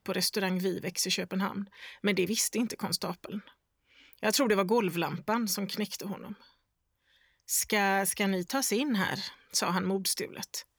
på restaurang Vivex i Köpenhamn. Men det visste inte konstapeln. Jag tror det var golvlampan som knäckte honom. Ska, ska ni ta sig in här? sa han modstulet.